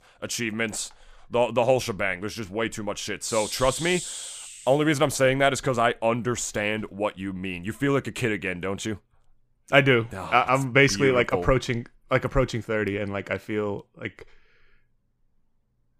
Achievements, the the whole shebang. There's just way too much shit. So trust me. Only reason I'm saying that is because I understand what you mean. You feel like a kid again, don't you? I do. Oh, I- I'm basically beautiful. like approaching like approaching thirty, and like I feel like.